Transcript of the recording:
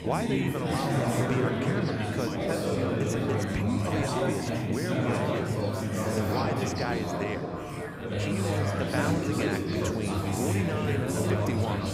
Why they even allow him to be on camera? Because it's, a, it's painfully obvious where we are in the world and why this guy is there he was the balancing act between 49 and 51